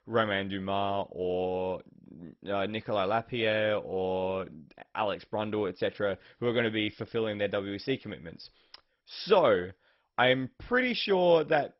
romain dumas or uh, nicolai lapierre or alex brundle etc who are going to be fulfilling their WEC commitments so i'm pretty sure that